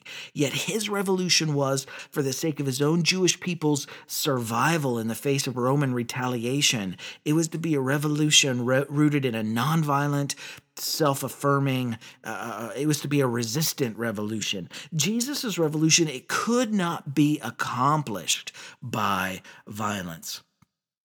Yet his revolution was for the sake of his own Jewish people's survival in the face of Roman retaliation. It was to be a revolution re- rooted in a non-violent self-affirming uh, it was to be a resistant revolution Jesus's revolution it could not be accomplished by violence